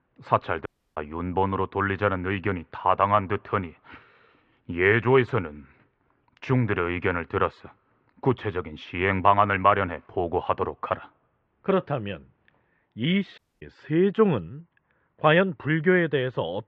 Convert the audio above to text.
사찰들마다 윤본으로 돌리자는 의견이 타당한 듯하니 예조에서는 중들의 의견을 들었어. 구체적인 시행 방안을 마련해 보고하도록 하라. 그렇다면 이 시기 세종은 과연 불교에 대해서